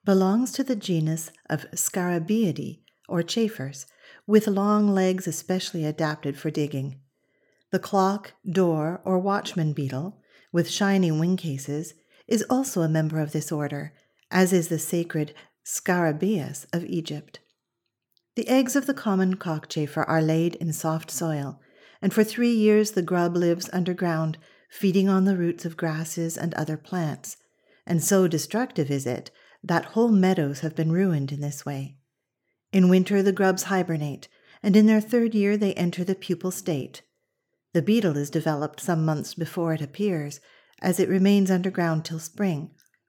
belongs to the genus of Scarabeidae, or chafers, with long legs especially adapted for digging. The clock, door, or watchman beetle, with shining wing cases, is also a member of this order, as is the sacred Scarabeus of Egypt. The eggs of the common cockchafer are laid in soft soil, and for three years the grub lives underground feeding on the roots of grasses and other plants and so destructive is it that whole meadows have been ruined in this way in winter the grubs hibernate and in their third year they enter the pupal state the beetle is developed some months before it appears as it remains underground till spring